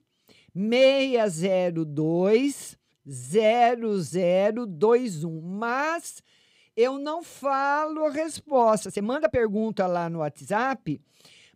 602 0021. Mas eu não falo a resposta. Você manda a pergunta lá no WhatsApp,